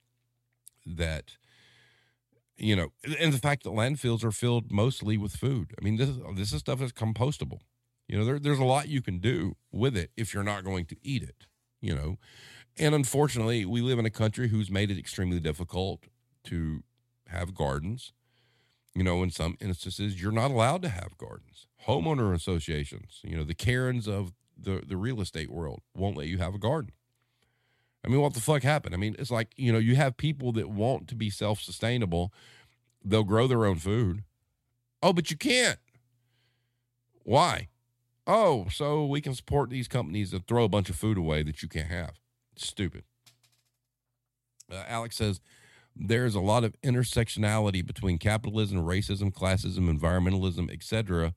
that you know, and the fact that landfills are filled mostly with food. I mean, this is, this is stuff that's compostable. You know, there, there's a lot you can do with it if you're not going to eat it, you know. And unfortunately, we live in a country who's made it extremely difficult to have gardens. You know, in some instances, you're not allowed to have gardens. Homeowner associations, you know, the Karens of the, the real estate world won't let you have a garden. I mean, what the fuck happened? I mean, it's like you know, you have people that want to be self-sustainable; they'll grow their own food. Oh, but you can't. Why? Oh, so we can support these companies that throw a bunch of food away that you can't have. It's stupid. Uh, Alex says there is a lot of intersectionality between capitalism, racism, classism, environmentalism, etc.